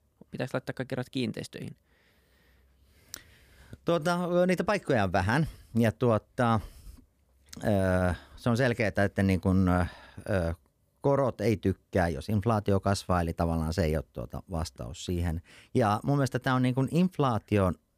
Pitäisi laittaa kaikki kerrat kiinteistöihin? Tuota, niitä paikkoja on vähän ja tuota... Se on selkeää, että niin kuin korot ei tykkää, jos inflaatio kasvaa, eli tavallaan se ei ole tuota vastaus siihen. Ja mun mielestä tämä on niin kuin inflaation